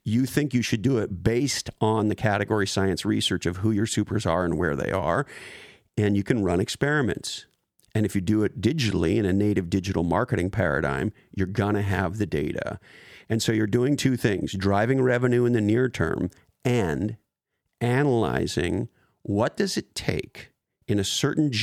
you think you should do it based on the category science research of who your supers are and where they are and you can run experiments and if you do it digitally in a native digital marketing paradigm you're going to have the data and so you're doing two things driving revenue in the near term and analyzing what does it take in a certain